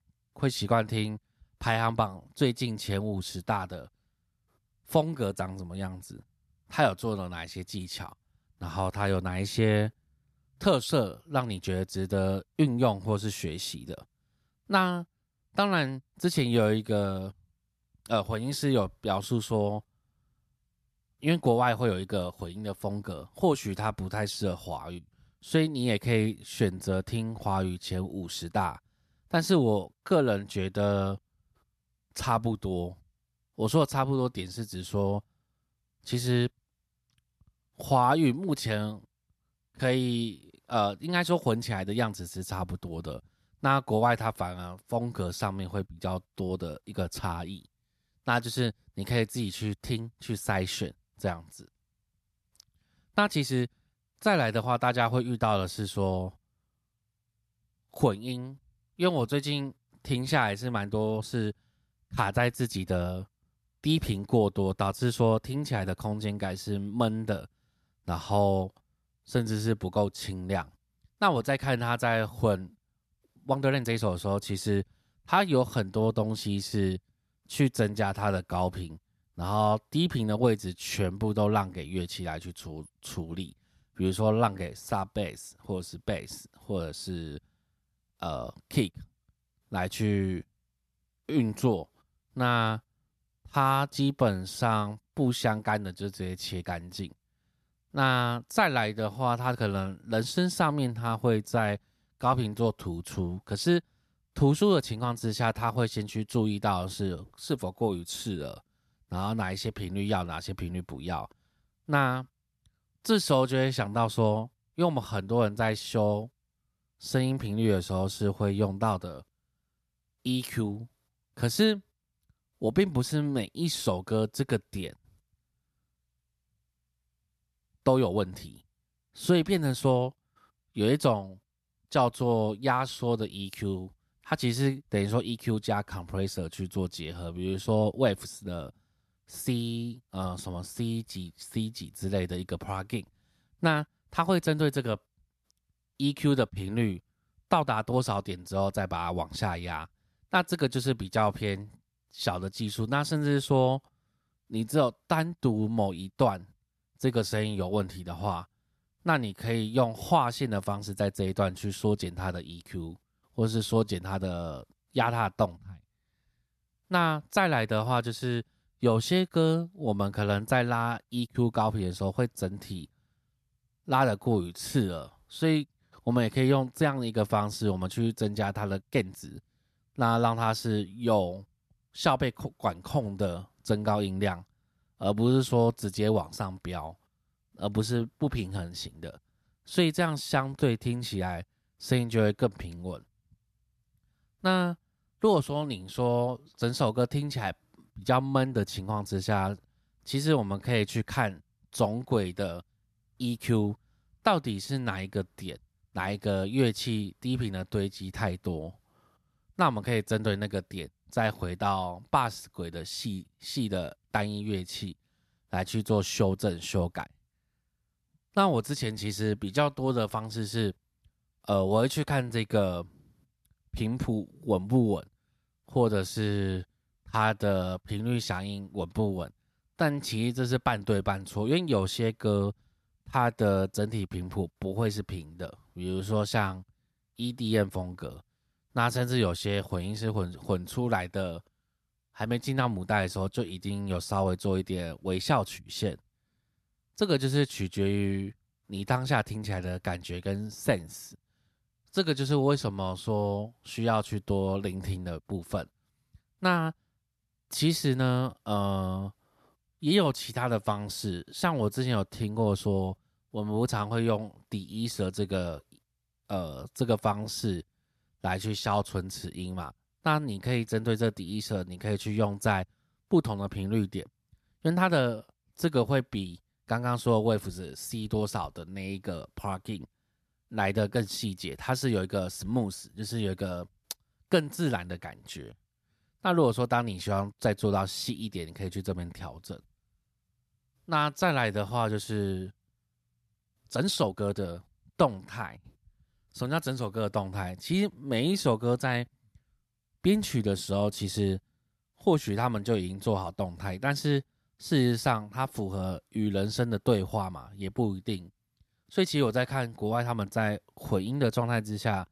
会习惯听排行榜最近前五十大的风格长什么样子。他有做了哪一些技巧？然后他有哪一些特色，让你觉得值得运用或是学习的？那当然，之前有一个呃，混音师有表述说，因为国外会有一个混音的风格，或许它不太适合华语，所以你也可以选择听华语前五十大。但是我个人觉得差不多。我说的差不多点是指说，其实。华语目前可以，呃，应该说混起来的样子是差不多的。那国外它反而风格上面会比较多的一个差异。那就是你可以自己去听去筛选这样子。那其实再来的话，大家会遇到的是说混音，因为我最近听下来是蛮多是卡在自己的低频过多，导致说听起来的空间感是闷的。然后甚至是不够清亮。那我在看他在混《Wonderland》这一首的时候，其实他有很多东西是去增加它的高频，然后低频的位置全部都让给乐器来去处处理，比如说让给 Sub Bass 或者是 Bass 或者是呃 Kick 来去运作。那他基本上不相干的就直接切干净。那再来的话，他可能人声上面他会在高频做突出，可是突出的情况之下，他会先去注意到是是否过于刺耳，然后哪一些频率要，哪一些频率不要。那这时候就会想到说，因为我们很多人在修声音频率的时候是会用到的 EQ，可是我并不是每一首歌这个点。都有问题，所以变成说有一种叫做压缩的 EQ，它其实等于说 EQ 加 compressor 去做结合，比如说 Waves 的 C 呃什么 C 几 C 几之类的一个 Plugin，那它会针对这个 EQ 的频率到达多少点之后再把它往下压，那这个就是比较偏小的技术，那甚至说你只有单独某一段。这个声音有问题的话，那你可以用画线的方式在这一段去缩减它的 EQ，或是缩减它的压它的动态。那再来的话，就是有些歌我们可能在拉 EQ 高频的时候会整体拉的过于刺耳，所以我们也可以用这样的一个方式，我们去增加它的 Gain 值，那让它是有效被控管控的增高音量。而不是说直接往上飙，而不是不平衡型的，所以这样相对听起来声音就会更平稳。那如果说你说整首歌听起来比较闷的情况之下，其实我们可以去看总轨的 EQ 到底是哪一个点，哪一个乐器低频的堆积太多，那我们可以针对那个点再回到 Bus 轨的细细的。单一乐器来去做修正修改，那我之前其实比较多的方式是，呃，我会去看这个频谱稳不稳，或者是它的频率响应稳不稳。但其实这是半对半错，因为有些歌它的整体频谱不会是平的，比如说像 EDM 风格，那甚至有些混音是混混出来的。还没进到母带的时候，就已经有稍微做一点微笑曲线，这个就是取决于你当下听起来的感觉跟 sense，这个就是为什么说需要去多聆听的部分。那其实呢，呃，也有其他的方式，像我之前有听过说，我们无常会用第一舌这个呃这个方式来去消唇齿音嘛。那你可以针对这第一色，你可以去用在不同的频率点，因为它的这个会比刚刚说的 wave 是 C 多少的那一个 parking 来的更细节，它是有一个 smooth，就是有一个更自然的感觉。那如果说当你希望再做到细一点，你可以去这边调整。那再来的话就是整首歌的动态，什么叫整首歌的动态？其实每一首歌在编曲的时候，其实或许他们就已经做好动态，但是事实上，它符合与人声的对话嘛，也不一定。所以，其实我在看国外他们在混音的状态之下